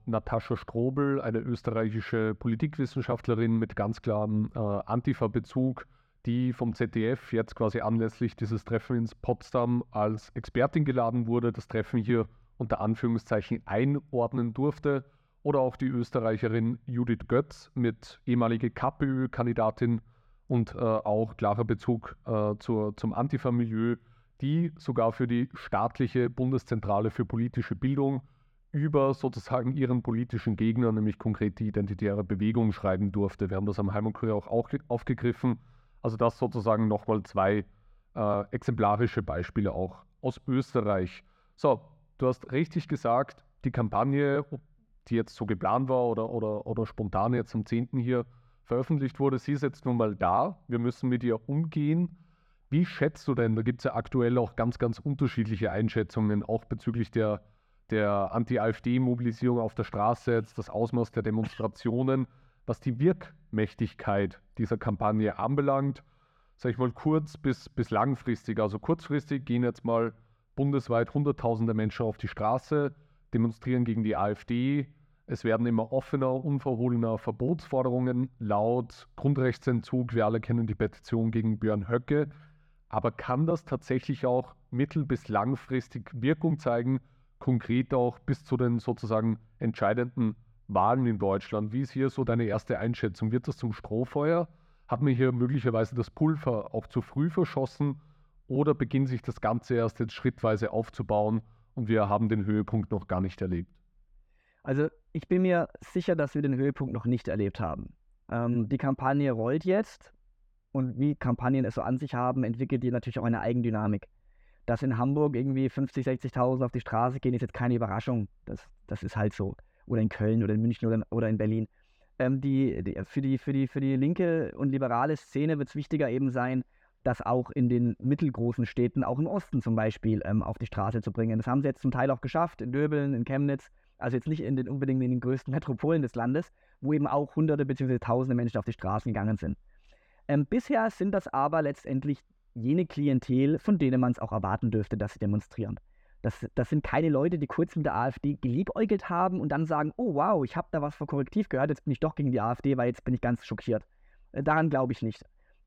Natascha Strobel, eine österreichische Politikwissenschaftlerin mit ganz klarem äh, Antifa-Bezug, die vom ZDF jetzt quasi anlässlich dieses Treffen ins Potsdam als Expertin geladen wurde, das Treffen hier unter Anführungszeichen einordnen durfte. Oder auch die Österreicherin Judith Götz mit ehemalige KPÖ-Kandidatin und äh, auch klarer Bezug äh, zur, zum Antifa-Milieu, die sogar für die staatliche Bundeszentrale für politische Bildung. Über sozusagen ihren politischen Gegner, nämlich konkret die identitäre Bewegung, schreiben durfte. Wir haben das am Heim und Kurier auch aufgegriffen. Also, das sozusagen nochmal zwei äh, exemplarische Beispiele auch aus Österreich. So, du hast richtig gesagt, die Kampagne, die jetzt so geplant war oder, oder, oder spontan jetzt am 10. hier veröffentlicht wurde, sie ist jetzt nun mal da. Wir müssen mit ihr umgehen. Wie schätzt du denn? Da gibt es ja aktuell auch ganz, ganz unterschiedliche Einschätzungen, auch bezüglich der. Der Anti-AfD-Mobilisierung auf der Straße, jetzt das Ausmaß der Demonstrationen, was die Wirkmächtigkeit dieser Kampagne anbelangt, sag ich mal kurz bis, bis langfristig. Also kurzfristig gehen jetzt mal bundesweit Hunderttausende Menschen auf die Straße, demonstrieren gegen die AfD. Es werden immer offener, unverhohlener Verbotsforderungen laut Grundrechtsentzug. Wir alle kennen die Petition gegen Björn Höcke. Aber kann das tatsächlich auch mittel- bis langfristig Wirkung zeigen? Konkret auch bis zu den sozusagen entscheidenden Wahlen in Deutschland. Wie ist hier so deine erste Einschätzung? Wird das zum Strohfeuer? Hat mir hier möglicherweise das Pulver auch zu früh verschossen? Oder beginnt sich das Ganze erst jetzt schrittweise aufzubauen und wir haben den Höhepunkt noch gar nicht erlebt? Also ich bin mir sicher, dass wir den Höhepunkt noch nicht erlebt haben. Ähm, die Kampagne rollt jetzt und wie Kampagnen es so an sich haben, entwickelt die natürlich auch eine Eigendynamik. Dass in Hamburg irgendwie 50.000, 60.000 auf die Straße gehen, ist jetzt keine Überraschung. Das, das ist halt so. Oder in Köln oder in München oder, oder in Berlin. Ähm, die, die, für, die, für, die, für die linke und liberale Szene wird es wichtiger eben sein, das auch in den mittelgroßen Städten, auch im Osten zum Beispiel, ähm, auf die Straße zu bringen. Das haben sie jetzt zum Teil auch geschafft, in Döbeln, in Chemnitz, also jetzt nicht in den unbedingt in den größten Metropolen des Landes, wo eben auch Hunderte bzw. Tausende Menschen auf die Straßen gegangen sind. Ähm, bisher sind das aber letztendlich jene Klientel, von denen man es auch erwarten dürfte, dass sie demonstrieren. Das, das sind keine Leute, die kurz mit der AfD geliebäugelt haben und dann sagen, oh wow, ich habe da was von Korrektiv gehört, jetzt bin ich doch gegen die AfD, weil jetzt bin ich ganz schockiert. Äh, daran glaube ich nicht.